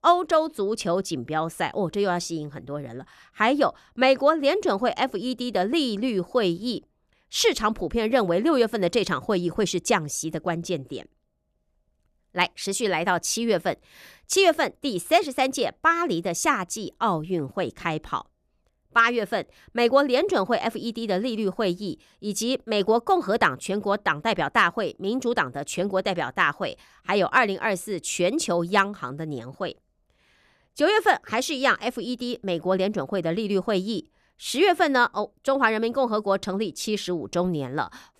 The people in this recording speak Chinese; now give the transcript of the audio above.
欧洲足球锦标赛哦，这又要吸引很多人了。还有美国联准会 （FED） 的利率会议。市场普遍认为，六月份的这场会议会是降息的关键点。来，持续来到七月份，七月份第三十三届巴黎的夏季奥运会开跑。八月份，美国联准会 FED 的利率会议，以及美国共和党全国党代表大会、民主党的全国代表大会，还有二零二四全球央行的年会。九月份还是一样，FED 美国联准会的利率会议。十月份呢？哦，中华人民共和国成立七十五周年了，